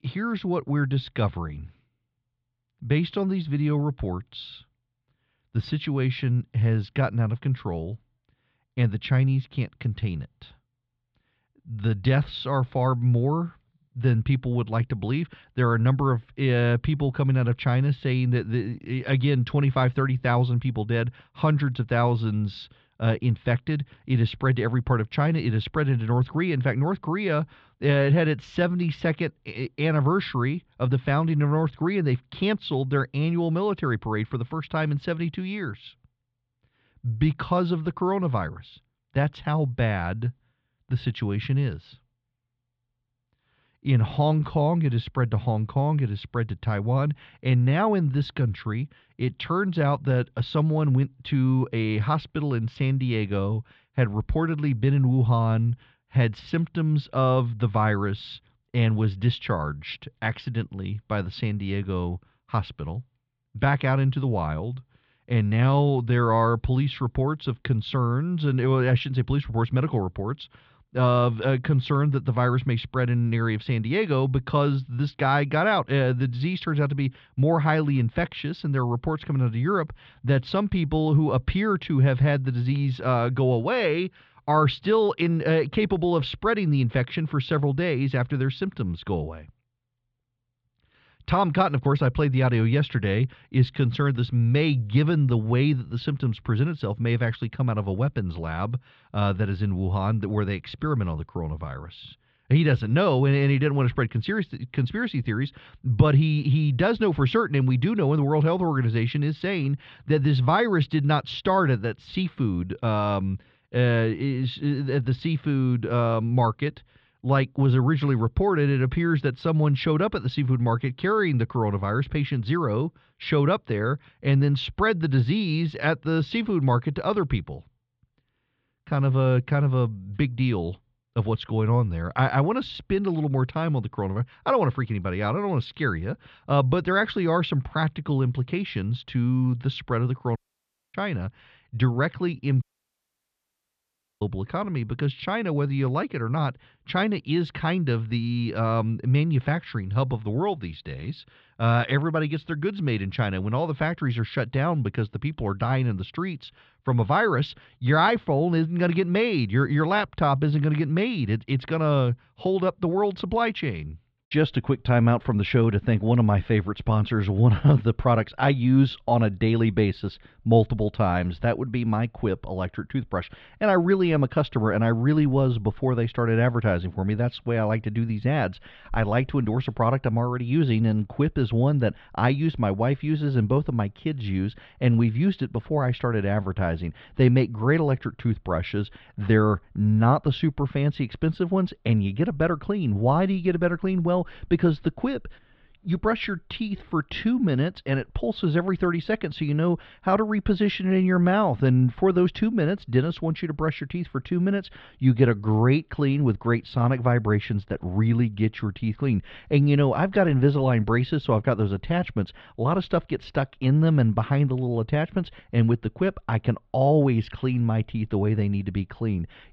here's what we're discovering. Based on these video reports, the situation has gotten out of control, and the Chinese can't contain it. The deaths are far more than people would like to believe. There are a number of uh, people coming out of China saying that the, again, 25, 30,000 people dead, hundreds of thousands uh, infected. It has spread to every part of China. It has spread into North Korea. In fact, North Korea, uh, it had its 72nd anniversary of the founding of North Korea. and They've canceled their annual military parade for the first time in 72 years because of the coronavirus. That's how bad the situation is. In Hong Kong, it has spread to Hong Kong, it has spread to Taiwan, and now in this country, it turns out that someone went to a hospital in San Diego, had reportedly been in Wuhan, had symptoms of the virus, and was discharged accidentally by the San Diego hospital back out into the wild. And now there are police reports of concerns, and it, well, I shouldn't say police reports, medical reports. Of uh, concern that the virus may spread in an area of San Diego because this guy got out. Uh, the disease turns out to be more highly infectious, and there are reports coming out of Europe that some people who appear to have had the disease uh, go away are still in uh, capable of spreading the infection for several days after their symptoms go away. Tom Cotton, of course, I played the audio yesterday. Is concerned this may, given the way that the symptoms present itself, may have actually come out of a weapons lab uh, that is in Wuhan, where they experiment on the coronavirus. He doesn't know, and he didn't want to spread conspiracy theories. But he he does know for certain, and we do know, and the World Health Organization is saying that this virus did not start at that seafood um, uh, is at the seafood uh, market like was originally reported it appears that someone showed up at the seafood market carrying the coronavirus patient zero showed up there and then spread the disease at the seafood market to other people kind of a kind of a big deal of what's going on there i, I want to spend a little more time on the coronavirus i don't want to freak anybody out i don't want to scare you uh, but there actually are some practical implications to the spread of the coronavirus china directly impacting global economy because China whether you like it or not, China is kind of the um, manufacturing hub of the world these days. Uh, everybody gets their goods made in China when all the factories are shut down because the people are dying in the streets from a virus, your iPhone isn't going to get made your your laptop isn't going to get made it, it's gonna hold up the world supply chain. Just a quick timeout from the show to thank one of my favorite sponsors, one of the products I use on a daily basis, multiple times. That would be my Quip electric toothbrush, and I really am a customer. And I really was before they started advertising for me. That's the way I like to do these ads. I like to endorse a product I'm already using, and Quip is one that I use, my wife uses, and both of my kids use. And we've used it before I started advertising. They make great electric toothbrushes. They're not the super fancy, expensive ones, and you get a better clean. Why do you get a better clean? Well because the quip you brush your teeth for 2 minutes and it pulses every 30 seconds so you know how to reposition it in your mouth and for those 2 minutes Dennis wants you to brush your teeth for 2 minutes you get a great clean with great sonic vibrations that really get your teeth clean and you know I've got Invisalign braces so I've got those attachments a lot of stuff gets stuck in them and behind the little attachments and with the Quip I can always clean my teeth the way they need to be clean